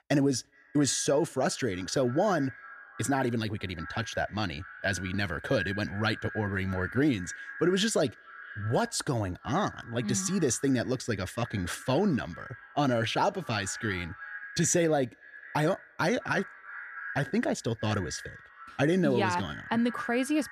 and it was it was so frustrating so one it's not even like we could even touch that money as we never could it went right to ordering more greens but it was just like what's going on like mm-hmm. to see this thing that looks like a fucking phone number on our shopify screen to say like i i i, I think i still thought it was fake I didn't know yeah. what was going on. And the craziest